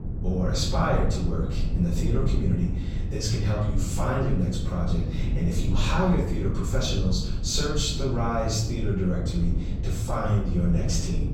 or aspire to work in the theater community, this can help you find your next project. And if you hire theater professionals, search the Rise Theater directory to find your next team.